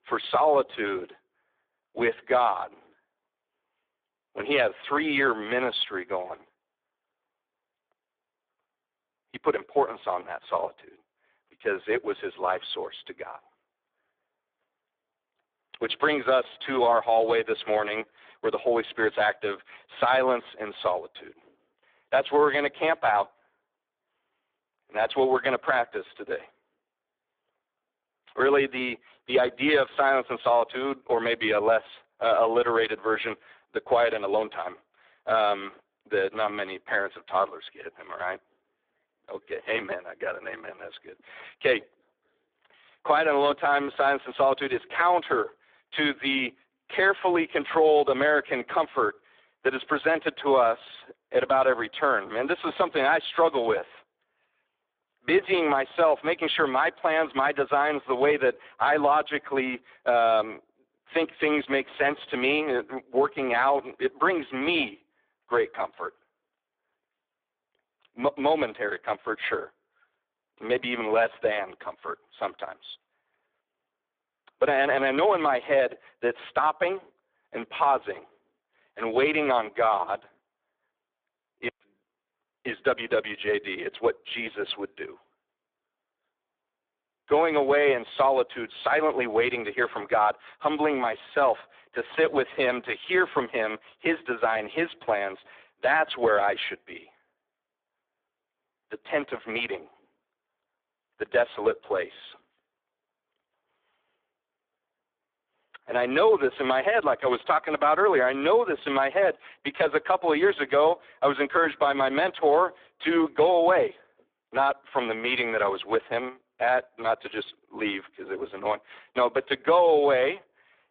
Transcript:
for solitude with god when he had three year ministry going he put importance on that solitude because it was his life source to god which brings us to our hallway this morning where the Holy Spirit's active, silence and solitude. That's where we're going to camp out, and that's what we're going to practice today. Really, the, the idea of silence and solitude, or maybe a less uh, alliterated version, the quiet and alone time um, that not many parents of toddlers get. Am I right? Okay, amen. I got an amen. That's good. Okay, quiet and alone time, silence and solitude is counter. To the carefully controlled American comfort that is presented to us at about every turn. And this is something I struggle with. Busying myself, making sure my plans, my designs, the way that I logically um, think things make sense to me, working out, it brings me great comfort. M- momentary comfort, sure. Maybe even less than comfort sometimes. But I, and I know in my head that stopping and pausing and waiting on God is, is WWJD. It's what Jesus would do. Going away in solitude, silently waiting to hear from God, humbling myself to sit with Him, to hear from Him, His design, His plans, that's where I should be. The tent of meeting, the desolate place. And I know this in my head, like I was talking about earlier. I know this in my head because a couple of years ago, I was encouraged by my mentor to go away. Not from the meeting that I was with him at, not to just leave because it was annoying. No, but to go away